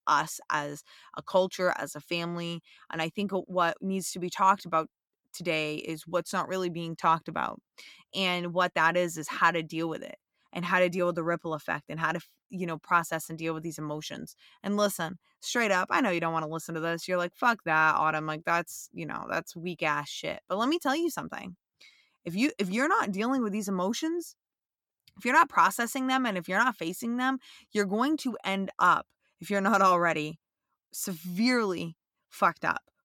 us as a culture, as a family, and I think what needs to be talked about today is what's not really being talked about, and what that is is how to deal with it, and how to deal with the ripple effect, and how to you know process and deal with these emotions. And listen, straight up, I know you don't want to listen to this. You're like, fuck that, Autumn. Like that's you know that's weak ass shit. But let me tell you something. If you if you're not dealing with these emotions. If you're not processing them and if you're not facing them, you're going to end up, if you're not already, severely fucked up.